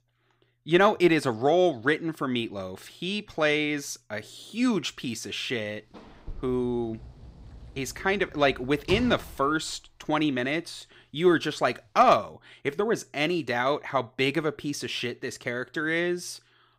You know, it is a role written for Meatloaf. He plays a huge piece of shit who is kind of like within the first twenty minutes. You are just like, oh, if there was any doubt how big of a piece of shit this character is,